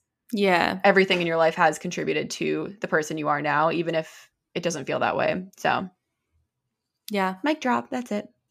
yeah everything in your life has contributed to the person you are now even if it doesn't feel that way so yeah, mic drop. That's it.